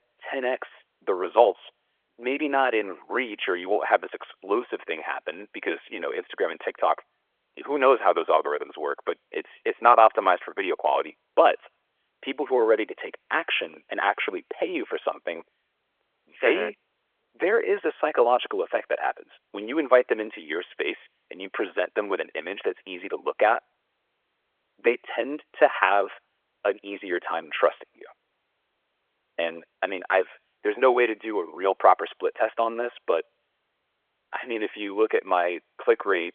10x the results, maybe not in reach or you won't have this explosive thing happen because you know, Instagram and TikTok, who knows how those algorithms work, but it's it's not optimized for video quality. But people who are ready to take action and actually pay you for something, they mm-hmm. there is a psychological effect that happens. When you invite them into your space and you present them with an image that's easy to look at, they tend to have an easier time trusting you. And I mean, I've there's no way to do a real proper split test on this, but I mean, if you look at my click